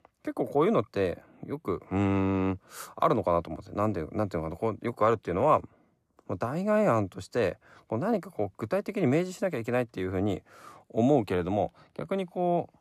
結構こういうのってよくうんあるのかなと思ってなん,でなんていうのかなこうよくあるっていうのは大概案としてこう何かこう具体的に明示しなきゃいけないっていうふうに思うけれども逆にこう